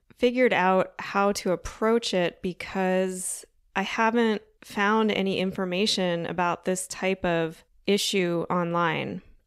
figured out how to approach it because I haven't found any information about this type of issue online.